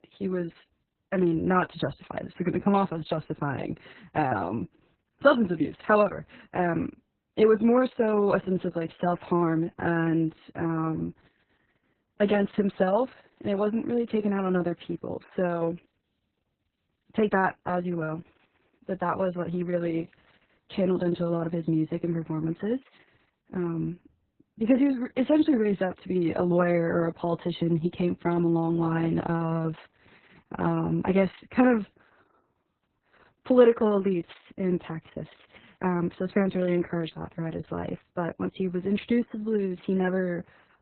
he was, I mean, not to justify, this is gonna come off as justifying um, substance abuse. However, um, it was more so a sense of like self harm and um, against himself, and it wasn't really taken out on other people. So take that as you will, but that was what he really channeled into a lot of his music and performances. Um, because he was essentially raised up to be a lawyer or a politician. He came from a long line of, um, I guess, kind of political elites in Texas. Um, so his parents really encouraged that throughout his life. But once he was introduced to the blues, he never